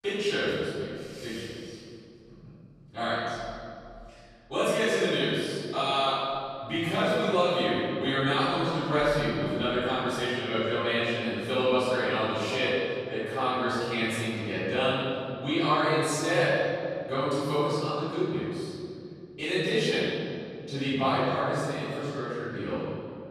Big shows this week. Big shows. All right let's get to the news. Uh, because we love you, we are not going to depress you with another conversation about joe manchin and the filibuster and all the shit that congress can't seem to get done. we are instead going to focus on the good news. in addition to the bipartisan infrastructure deal,